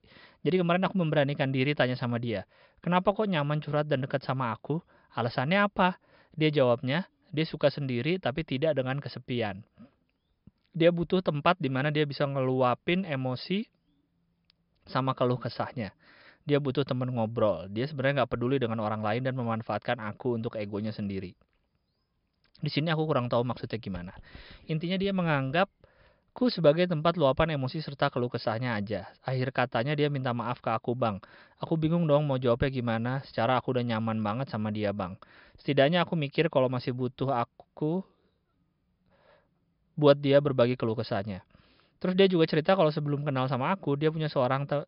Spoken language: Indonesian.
Jadi kemarin aku memberanikan diri tanya sama dia. Kenapa kok nyaman curhat dan dekat sama aku? Alasannya apa? Dia jawabnya, dia suka sendiri tapi tidak dengan kesepian. Dia butuh tempat di mana dia bisa ngeluapin emosi sama keluh kesahnya. Dia butuh teman ngobrol. Dia sebenarnya nggak peduli dengan orang lain dan memanfaatkan aku untuk egonya sendiri. Di sini aku kurang tahu maksudnya gimana. Intinya dia menganggap Ku sebagai tempat luapan emosi serta keluh kesahnya aja. Akhir katanya dia minta maaf ke aku bang. Aku bingung dong mau jawabnya gimana. Secara aku udah nyaman banget sama dia bang. Setidaknya aku mikir kalau masih butuh aku buat dia berbagi keluh kesahnya. Terus dia juga cerita kalau sebelum kenal sama aku, dia punya seorang te-